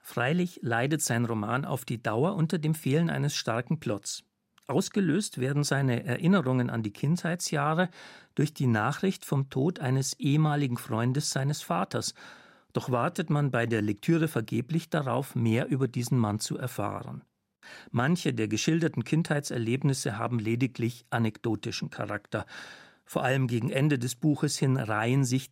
Freilich leidet sein Roman auf die Dauer unter dem Fehlen eines starken Plots. Ausgelöst werden seine Erinnerungen an die Kindheitsjahre durch die Nachricht vom Tod eines ehemaligen Freundes seines Vaters, doch wartet man bei der Lektüre vergeblich darauf, mehr über diesen Mann zu erfahren. Manche der geschilderten Kindheitserlebnisse haben lediglich anekdotischen Charakter, vor allem gegen Ende des Buches hin reihen sich